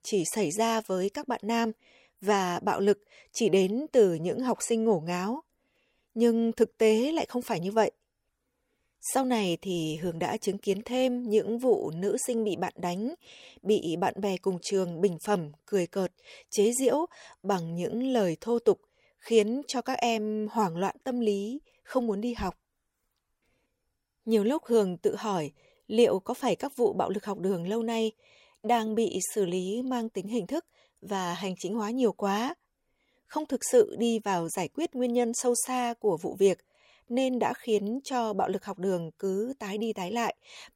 chỉ xảy ra với các bạn nam và bạo lực chỉ đến từ những học sinh ngổ ngáo. Nhưng thực tế lại không phải như vậy. Sau này thì Hường đã chứng kiến thêm những vụ nữ sinh bị bạn đánh, bị bạn bè cùng trường bình phẩm, cười cợt, chế giễu bằng những lời thô tục khiến cho các em hoảng loạn tâm lý, không muốn đi học. Nhiều lúc Hường tự hỏi liệu có phải các vụ bạo lực học đường lâu nay đang bị xử lý mang tính hình thức và hành chính hóa nhiều quá. Không thực sự đi vào giải quyết nguyên nhân sâu xa của vụ việc nên đã khiến cho bạo lực học đường cứ tái đi tái lại